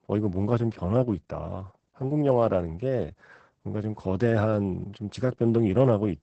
어 이거 뭔가 좀 변하고 있다 한국 영화라는 게 뭔가 좀 거대한 좀 지각 변동이 일어나고